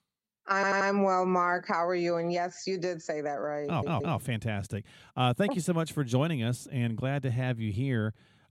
I'm well, Mark. How are you? And yes, you did say that right. Oh, fantastic! Uh, thank you so much for joining us and glad to have you here.